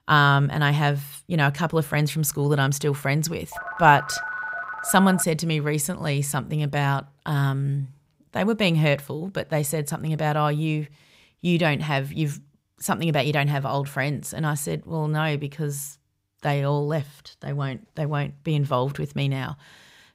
um, and i have you know a couple of friends from school that i'm still friends with but someone said to me recently something about um, they were being hurtful but they said something about oh you you don't have you've something about you don't have old friends and i said well no because they all left they won't they won't be involved with me now